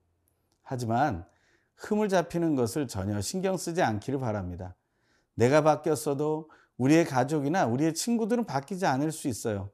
하지만 흠을 잡히는 것을 전혀 신경 쓰지 않기를 바랍니다. 내가 바뀌었어도 우리의 가족이나 우리의 친구들은 바뀌지 않을 수 있어요.